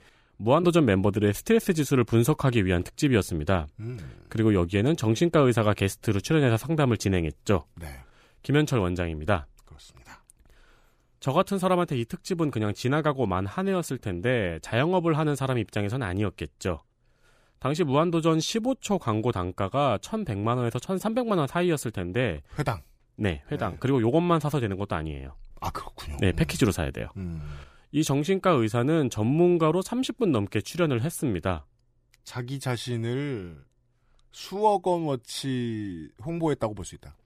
무한도전 멤버들의 스트레스 지수를 분석하기 위한 특집이었습니다 음. 그리고 여기에는 정신과 의사가 게스트로 출연해서 상담을 진행했죠 네. 김현철 원장입니다 그렇습니다 저 같은 사람한테 이 특집은 그냥 지나가고 만한 해였을 텐데, 자영업을 하는 사람 입장에서는 아니었겠죠. 당시 무한도전 15초 광고 단가가 1100만원에서 1300만원 사이였을 텐데. 회당. 네, 회당. 네. 그리고 이것만 사서 되는 것도 아니에요. 아, 그렇군요. 네, 패키지로 사야 돼요. 음. 이 정신과 의사는 전문가로 30분 넘게 출연을 했습니다. 자기 자신을 수억원어치 홍보했다고 볼수 있다.